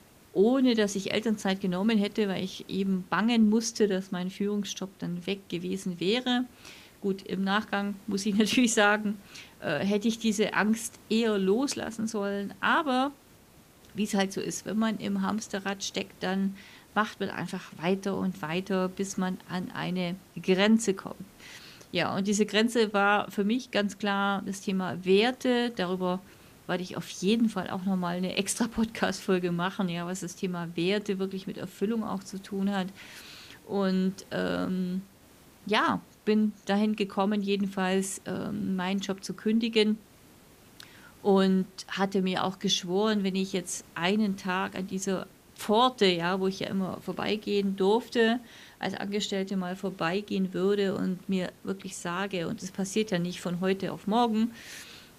ohne dass ich Elternzeit genommen hätte, weil ich eben bangen musste, dass mein Führungsstopp dann weg gewesen wäre. Gut, im Nachgang muss ich natürlich sagen, äh, hätte ich diese Angst eher loslassen sollen. Aber wie es halt so ist, wenn man im Hamsterrad steckt, dann macht man einfach weiter und weiter, bis man an eine Grenze kommt. Ja, und diese Grenze war für mich ganz klar das Thema Werte, darüber, weil ich auf jeden Fall auch nochmal eine Extra-Podcast-Folge machen, ja, was das Thema Werte wirklich mit Erfüllung auch zu tun hat. Und ähm, ja, bin dahin gekommen, jedenfalls ähm, meinen Job zu kündigen und hatte mir auch geschworen, wenn ich jetzt einen Tag an dieser Pforte, ja, wo ich ja immer vorbeigehen durfte, als Angestellte mal vorbeigehen würde und mir wirklich sage, und das passiert ja nicht von heute auf morgen,